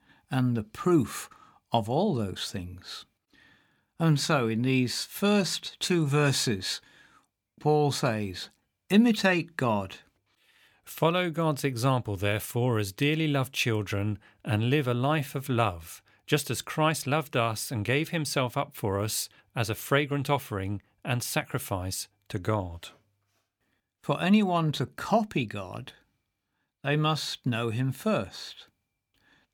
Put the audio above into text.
and the proof of all those things. And so, in these first two verses, Paul says Imitate God. Follow God's example, therefore, as dearly loved children, and live a life of love, just as Christ loved us and gave himself up for us as a fragrant offering and sacrifice to God. For anyone to copy God, they must know Him first.